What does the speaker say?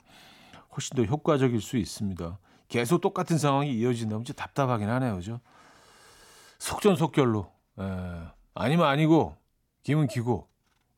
훨씬 더 효과적일 수 있습니다. 계속 똑같은 상황이 이어진다면 답답하긴 하네요. 그죠? 속전속결로. 에, 아니면 아니고, 기은 기고.